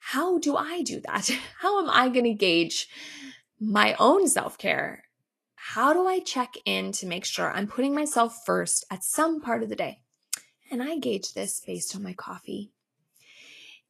how do I do that? How am I going to gauge my own self care? How do I check in to make sure I'm putting myself first at some part of the day? And I gauge this based on my coffee.